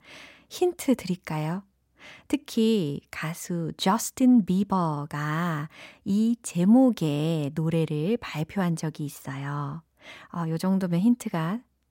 힌트 드릴까요? 특히 가수 저스틴 비버가 이 제목의 노래를 발표한 적이 있어요. 요 어, 정도면 힌트가.